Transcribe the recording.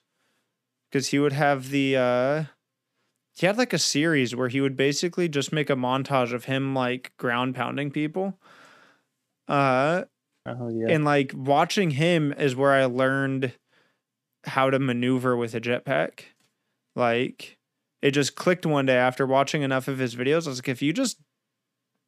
because he would have the uh. He had, like, a series where he would basically just make a montage of him, like, ground-pounding people. Oh, uh, uh-huh, yeah. And, like, watching him is where I learned how to maneuver with a jetpack. Like, it just clicked one day after watching enough of his videos. I was like, if you just